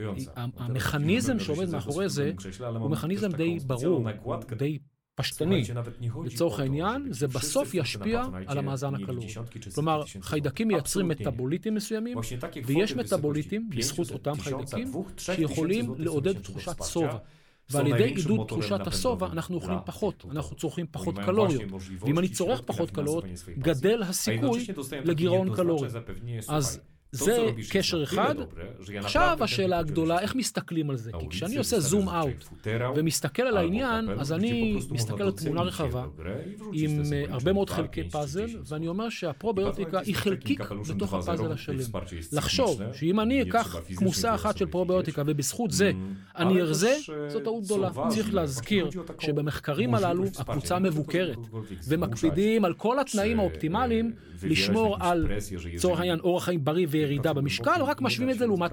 המכניזם שעומד מאחורי זה הוא מכניזם די ברור הוא די פשטני. לצורך העניין זה בסוף ישפיע על המאזן הקלורי. כלומר, חיידקים מייצרים מטאבוליטים מסוימים, ויש מטאבוליטים, בזכות אותם חיידקים, שיכולים לעודד תחושת שובע. ועל ידי עידוד תחושת השובע אנחנו אוכלים פחות, אנחנו צורכים פחות קלוריות. ואם אני צורך פחות קלוריות, גדל הסיכוי לגירעון קלורי. אז זה קשר אחד. עכשיו השאלה הגדולה, איך מסתכלים על זה? כי כשאני עושה זום אאוט, ומסתכל על העניין אז אני מסתכל על תמונה רחבה עם uh, הרבה מאוד חלקי פאזל ואני אומר שהפרוביוטיקה היא חלקיק בתוך הפאזל השלם לחשוב שאם אני אקח כמוסה אחת של פרוביוטיקה ובזכות זה אני ארזה זאת טעות גדולה צריך להזכיר שבמחקרים הללו הקבוצה מבוקרת ומקפידים על כל התנאים האופטימליים לשמור על צורך העניין אורח חיים בריא וירידה במשקל רק משווים את זה